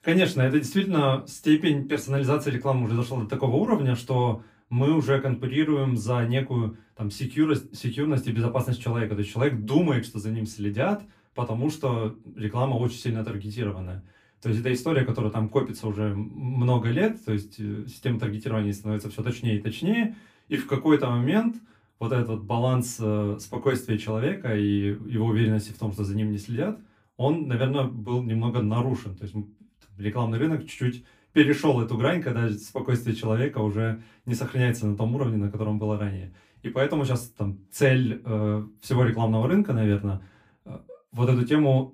Конечно, это действительно степень персонализации рекламы уже дошла до такого уровня, что мы уже конкурируем за некую там секьюрность и безопасность человека. То есть человек думает, что за ним следят, потому что реклама очень сильно таргетированная. То есть это история, которая там копится уже много лет, то есть система таргетирования становится все точнее и точнее. И в какой-то момент вот этот вот баланс спокойствия человека и его уверенности в том, что за ним не следят, он наверное был немного нарушен то есть рекламный рынок чуть чуть перешел эту грань когда спокойствие человека уже не сохраняется на том уровне на котором было ранее и поэтому сейчас там, цель э, всего рекламного рынка наверное вот эту тему